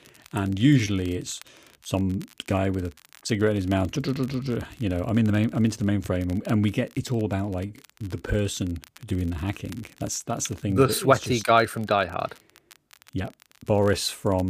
And usually it's some guy with a cigarette in his mouth, you know, I'm in the main, I'm into the mainframe and and we get it's all about like the person doing the hacking. That's that's the thing. The sweaty just, guy from Die Hard. Yep. Yeah. Boris from